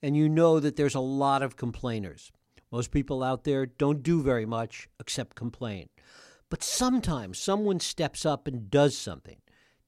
and you know that there's a lot of complainers. Most people out there don't do very much except complain. But sometimes someone steps up and does something,